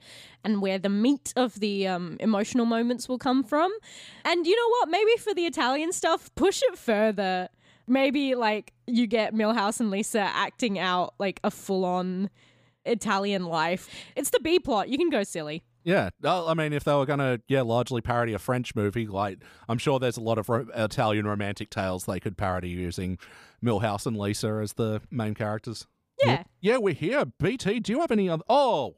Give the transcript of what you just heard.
and where the meat of the um, emotional moments will come from. and, you know what? maybe for the italian stuff, push it further. Maybe, like, you get Milhouse and Lisa acting out, like, a full on Italian life. It's the B plot. You can go silly. Yeah. Well, I mean, if they were going to, yeah, largely parody a French movie, like, I'm sure there's a lot of ro- Italian romantic tales they could parody using Millhouse and Lisa as the main characters. Yeah. yeah. Yeah, we're here. BT, do you have any other. Oh!